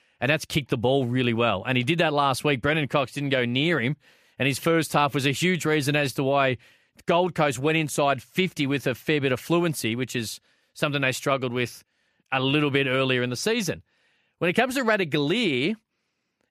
And that's kicked the ball really well. And he did that last week. Brendan Cox didn't go near him. And his first half was a huge reason as to why Gold Coast went inside 50 with a fair bit of fluency, which is something they struggled with a little bit earlier in the season. When it comes to Radagalir.